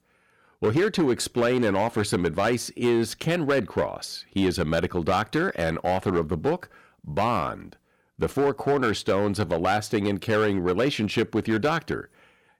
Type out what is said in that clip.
Well, here to explain and offer some advice is Ken Redcross. He is a medical doctor and author of the book Bond. The four cornerstones of a lasting and caring relationship with your doctor.